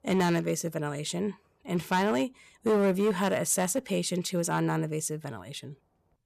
in non invasive ventilation. And finally, we will review how to assess a patient who is on non invasive ventilation.